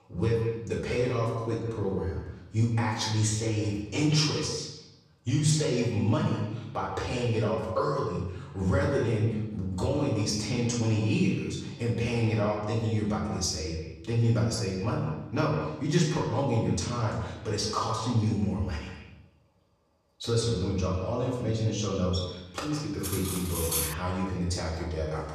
with the pay it off quick program. You actually save interest. You save money by paying it off early rather than going these 10, 20 years and paying it off thinking you're about to get saved, thinking you're about to save money. No, you're just prolonging your time, but it's costing you more money. So, listen, we're gonna drop all the information in the show notes. Please get the free ebook on how you can attack your debt. I